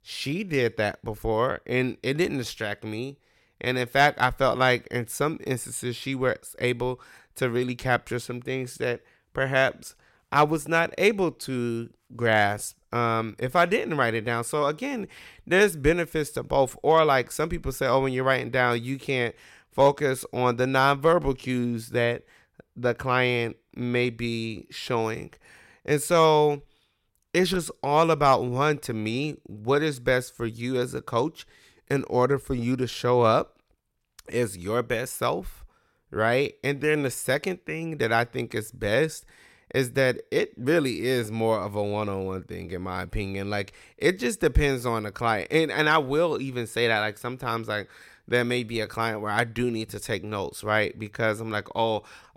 she did that before and it didn't distract me and in fact i felt like in some instances she was able to really capture some things that perhaps i was not able to grasp um if i didn't write it down so again there's benefits to both or like some people say oh when you're writing down you can't focus on the nonverbal cues that the client may be showing. And so it's just all about one to me what is best for you as a coach in order for you to show up as your best self, right? And then the second thing that I think is best is that it really is more of a one-on-one thing in my opinion. Like it just depends on the client. And and I will even say that like sometimes like there may be a client where I do need to take notes, right? Because I'm like, oh,